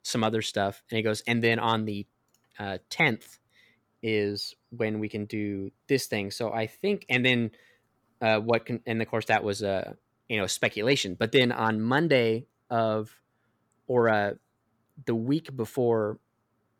some other stuff. And he goes, And then on the uh, 10th is when we can do this thing. So I think, and then. Uh, what can and of course that was a uh, you know speculation. But then on Monday of or uh the week before